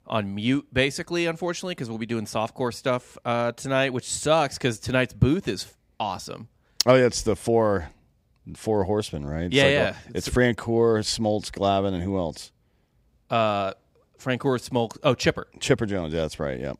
on mute, basically. Unfortunately, because we'll be doing softcore core stuff uh, tonight, which sucks. Because tonight's booth is awesome. Oh yeah, it's the four, four horsemen, right? Yeah, it's like, yeah. A, it's it's Francoeur, Smoltz, Glavin, and who else? Uh, Francoeur, Smoltz, oh Chipper. Chipper Jones, yeah, that's right. Yep, yeah.